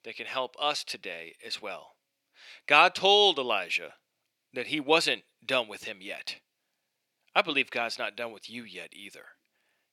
that can help us today as well. God told Elijah that he wasn't done with him yet. I believe God's not done with you yet either.